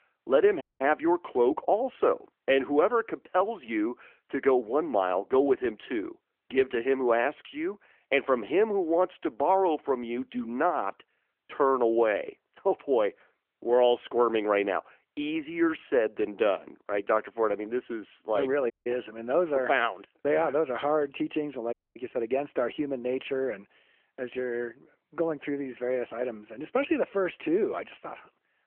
let him have your cloak also. And whoever compels you to go one mile, go with him too. Give to him who asks you. And from him who wants to borrow from you, do not turn away. Oh boy, we're all squirming right now. Easier said than done, right, Dr. Ford? I mean, this is like. It really is. I mean, those are. Profound. They yeah. are. Those are hard teachings. And like you said, against our human nature. And as you're going through these various items, and especially the first two, I just thought,